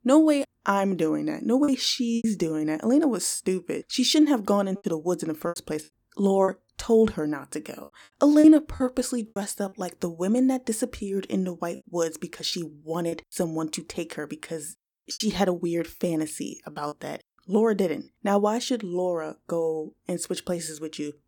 No way I'm doing that. No way she's doing that. Elena was stupid. She shouldn't have gone into the woods in the first place. Laura told her not to go. Elena purposely dressed up like the women that disappeared in the White Woods because she wanted someone to take her because she had a weird fantasy about that. Laura didn't. Now, why should Laura go and switch places with you